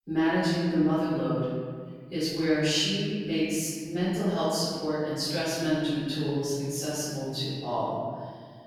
managing the mother load is where she makes mental health support and stress management tools accessible to all